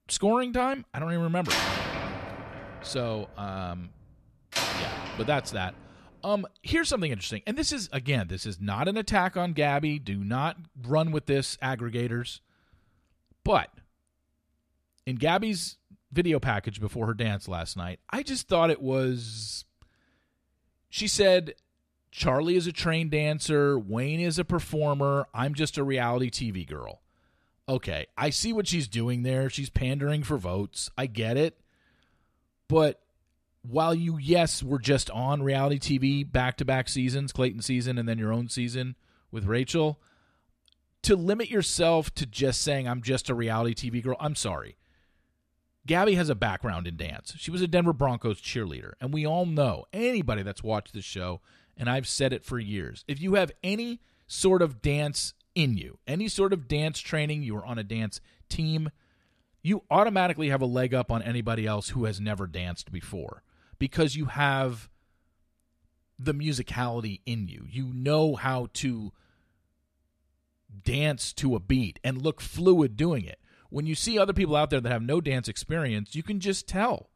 scoring time? I don't even remember. So, um, yeah, but that's that. Um, here's something interesting. And this is, again, this is not an attack on Gabby. Do not run with this, aggregators. But in Gabby's video package before her dance last night, I just thought it was. She said. Charlie is a trained dancer. Wayne is a performer. I'm just a reality TV girl. Okay, I see what she's doing there. She's pandering for votes. I get it. But while you, yes, were just on reality TV back to back seasons—Clayton season and then your own season with Rachel—to limit yourself to just saying I'm just a reality TV girl—I'm sorry. Gabby has a background in dance. She was a Denver Broncos cheerleader, and we all know anybody that's watched this show. And I've said it for years. If you have any sort of dance in you, any sort of dance training, you are on a dance team, you automatically have a leg up on anybody else who has never danced before because you have the musicality in you. You know how to dance to a beat and look fluid doing it. When you see other people out there that have no dance experience, you can just tell.